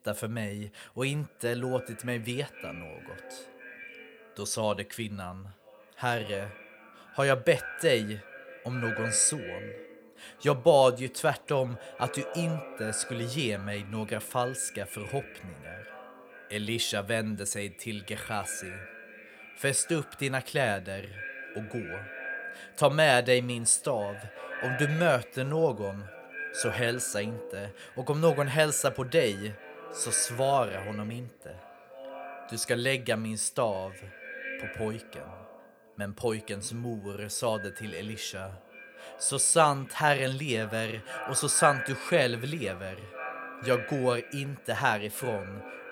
för mig och inte låtit mig veta något. Då sade kvinnan, Herre, har jag bett dig om någon son? Jag bad ju tvärtom att du inte skulle ge mig några falska förhoppningar. Elisha vände sig till Gehazi. Fäst upp dina kläder och gå. Ta med dig min stav, om du möter någon, så hälsa inte, och om någon hälsar på dig, så svara honom inte. Du ska lägga min stav på pojken. Men pojkens mor sade till Elisha, Så sant Herren lever, och så sant du själv lever. Jag går inte härifrån